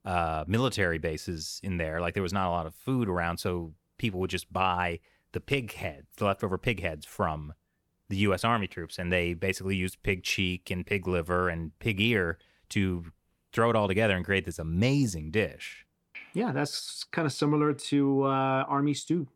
Uh, military bases in there, like there was not a lot of food around, so people would just buy the pig heads the leftover pig heads from the u.s army troops and they basically used pig cheek and pig liver and pig ear to throw it all together and create this amazing dish yeah that's kind of similar to uh, army stew